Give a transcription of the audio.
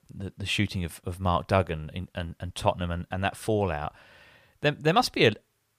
the shooting of, of Mark Duggan and and, and Tottenham and, and that fallout, there there must be a,